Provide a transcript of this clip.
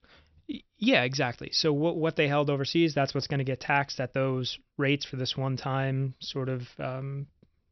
Yeah, exactly. So what what they held overseas, that's what's going to get taxed at those rates for this one time sort of